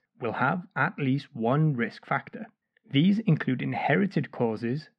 will have at least one risk factor these include inherited causes